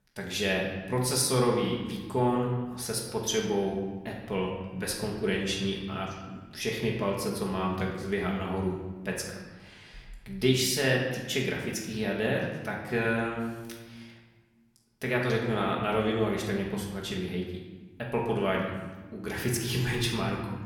Takže procesorový výkon se spotřebou Apple bezkonkurenční a všechny palce, co mám, tak zvihám nahoru, pecka. Když se týče grafických jader, tak tak já to řeknu na na rovinu, a když tak mě posluchači vyhejtí. Apple podvádí u grafických benchmarků.